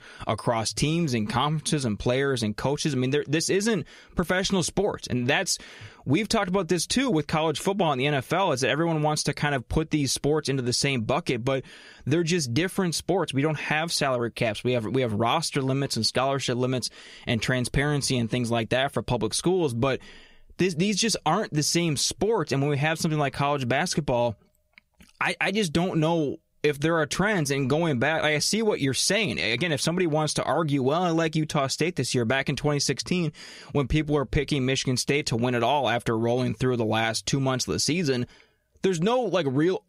across teams and conferences and players and coaches. I mean, there, this isn't professional sports, and that's we've talked about this too with college football and the NFL. Is that everyone wants to kind of put these sports into the same bucket, but they're just different sports? We don't have salary caps. We have we have roster limits and scholarship limits and transparency and things like that for public schools, but. This, these just aren't the same sports and when we have something like college basketball I, I just don't know if there are trends and going back i see what you're saying again if somebody wants to argue well i like utah state this year back in 2016 when people were picking michigan state to win it all after rolling through the last two months of the season there's no like real